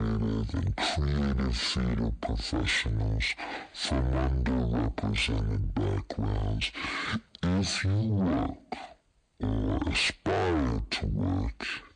and creative theater professionals from underrepresented backgrounds. If you work or aspire to work